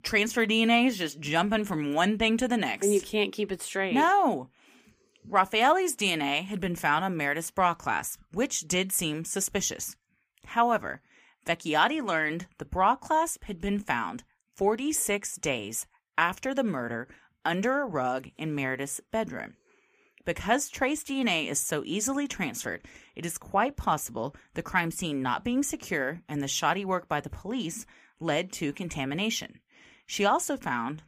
transfer DNA is just jumping from one thing to the next. And you can't keep it straight. No. Raffaele's DNA had been found on Meredith's bra clasp, which did seem suspicious. However, Vecchiati learned the bra clasp had been found 46 days after the murder. Under a rug in Meredith's bedroom. Because trace DNA is so easily transferred, it is quite possible the crime scene not being secure and the shoddy work by the police led to contamination. She also found